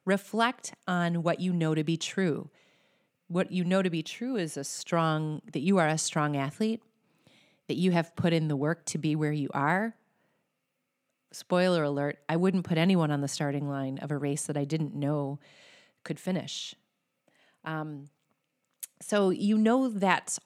reflect on what you know to be true. What you know to be true is a strong that you are a strong athlete. That you have put in the work to be where you are. Spoiler alert, I wouldn't put anyone on the starting line of a race that I didn't know could finish. Um, So, you know, that's